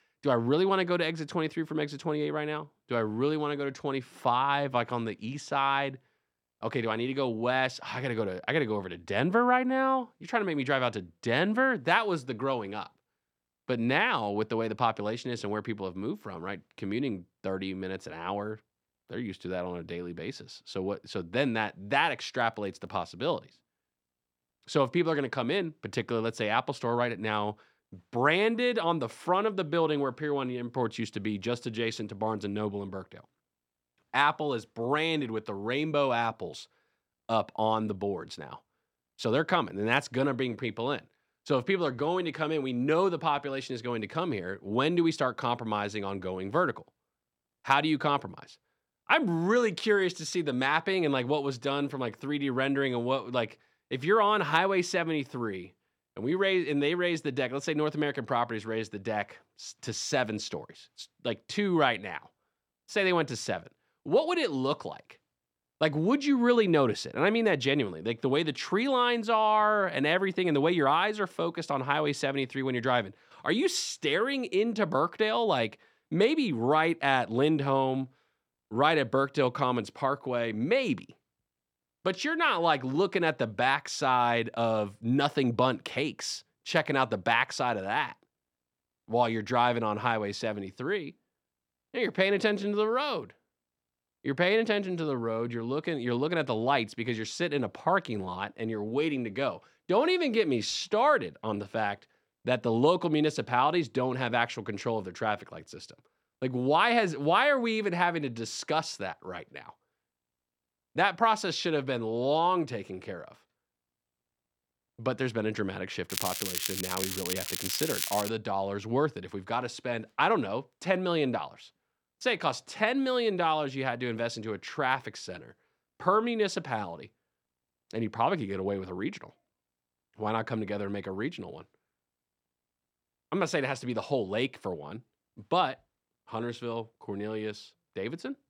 Do I really want to go to exit 23 from exit 28 right now? Do I really want to go to 25 like on the east side? Okay, do I need to go west? I gotta go to I gotta go over to Denver right now. You're trying to make me drive out to Denver? That was the growing up. But now with the way the population is and where people have moved from, right? Commuting 30 minutes, an hour, they're used to that on a daily basis. So what so then that that extrapolates the possibilities. So if people are gonna come in, particularly, let's say Apple store right at now, branded on the front of the building where Pier One imports used to be, just adjacent to Barnes and Noble and Burkdale. Apple is branded with the rainbow apples up on the boards now. So they're coming and that's going to bring people in. So if people are going to come in, we know the population is going to come here, when do we start compromising on going vertical? How do you compromise? I'm really curious to see the mapping and like what was done from like 3D rendering and what like if you're on Highway 73 and we raise and they raise the deck, let's say North American Properties raised the deck to seven stories. It's like two right now. Say they went to seven. What would it look like? Like, would you really notice it? And I mean that genuinely, like the way the tree lines are and everything, and the way your eyes are focused on Highway 73 when you're driving. Are you staring into Burkdale? Like, maybe right at Lindholm, right at Burkdale Commons Parkway, maybe. But you're not like looking at the backside of Nothing But Cakes, checking out the backside of that while you're driving on Highway 73. And You're paying attention to the road. You're paying attention to the road, you're looking, you're looking at the lights because you're sitting in a parking lot and you're waiting to go. Don't even get me started on the fact that the local municipalities don't have actual control of their traffic light system. Like, why has why are we even having to discuss that right now? That process should have been long taken care of. But there's been a dramatic shift of population, and now we really have to consider it. Are the dollars worth it? If we've got to spend, I don't know, $10 million say it costs $10 million you had to invest into a traffic center per municipality and you probably could get away with a regional why not come together and make a regional one i'm not saying it has to be the whole lake for one but huntersville cornelius davidson